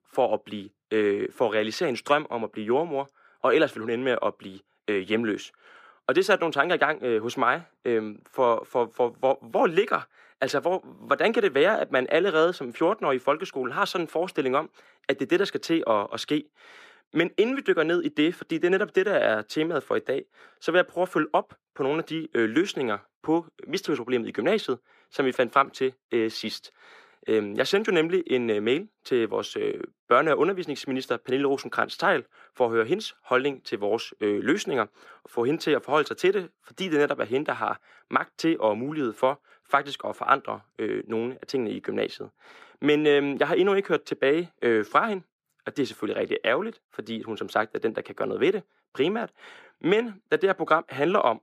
for at blive, øh, for at realisere en drøm om at blive jordmor, og ellers ville hun ende med at blive øh, hjemløs. Og det satte nogle tanker i gang øh, hos mig, øh, for, for, for, for hvor, hvor ligger? Altså hvor, hvordan kan det være at man allerede som 14-årig i folkeskolen har sådan en forestilling om at det er det der skal til at, at ske? Men inden vi dykker ned i det, fordi det er netop det, der er temaet for i dag, så vil jeg prøve at følge op på nogle af de løsninger på mistillidsproblemet i gymnasiet, som vi fandt frem til sidst. Jeg sendte jo nemlig en mail til vores børne- og undervisningsminister, Pernille Rosenkrantz-Teil, for at høre hendes holdning til vores løsninger, og få hende til at forholde sig til det, fordi det er netop er hende, der har magt til og mulighed for faktisk at forandre nogle af tingene i gymnasiet. Men jeg har endnu ikke hørt tilbage fra hende, og det er selvfølgelig rigtig ærgerligt, fordi hun som sagt er den, der kan gøre noget ved det, primært. Men da det her program handler om